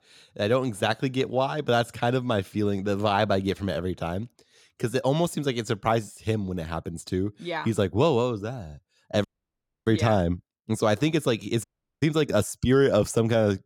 I don't exactly get why, but that's kind of my feeling the vibe I get from it every time because it almost seems like it surprises him when it happens too. Yeah, he's like, Whoa, what was that? every yeah. time. And so I think it's like it seems like a spirit of some kind of